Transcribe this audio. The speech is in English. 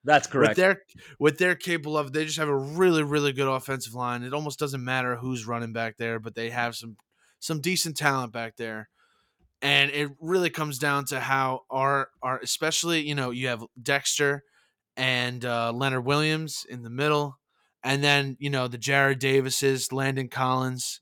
That's correct. With their with their capable of they just have a really really good offensive line. It almost doesn't matter who's running back there, but they have some some decent talent back there. And it really comes down to how our our especially, you know, you have Dexter and uh, Leonard Williams in the middle and then, you know, the Jared Davis's, Landon Collins,